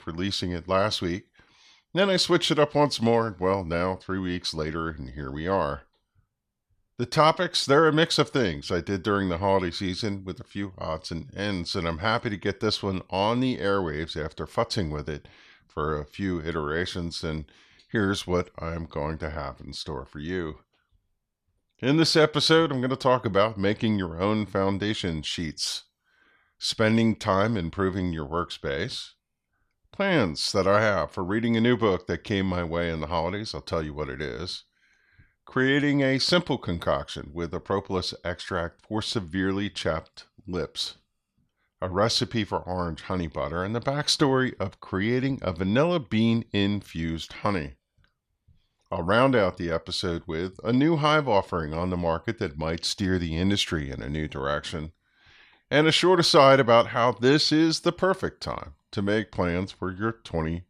releasing it last week. Then I switched it up once more, and well, now three weeks later, and here we are. The topics, they're a mix of things I did during the holiday season with a few odds and ends, and I'm happy to get this one on the airwaves after futzing with it for a few iterations. And here's what I'm going to have in store for you. In this episode, I'm going to talk about making your own foundation sheets, spending time improving your workspace, plans that I have for reading a new book that came my way in the holidays. I'll tell you what it is. Creating a simple concoction with a propolis extract for severely chapped lips, a recipe for orange honey butter, and the backstory of creating a vanilla bean infused honey. I'll round out the episode with a new hive offering on the market that might steer the industry in a new direction, and a short aside about how this is the perfect time to make plans for your